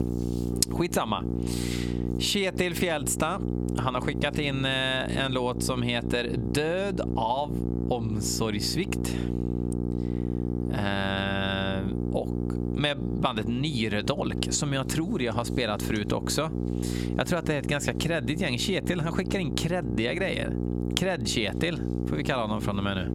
Skitsamma. 21 El Fjeldstad. Han har skickat in en låt som heter Död av omsorgsvikt eh, Och med bandet Nyredolk som jag tror jag har spelat förut också. Jag tror att det är ett ganska kreddigt gäng. Kjetil, han skickar in kreddiga grejer. Kredd får vi kalla honom från och med nu.